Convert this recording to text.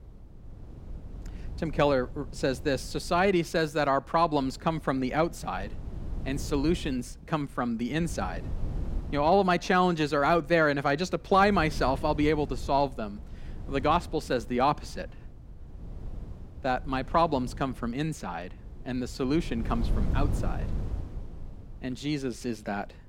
Tim Keller says this Society says that our problems come from the outside and solutions come from the inside. You know, all of my challenges are out there, and if I just apply myself, I'll be able to solve them. The gospel says the opposite: that my problems come from inside, and the solution comes from outside. And Jesus is that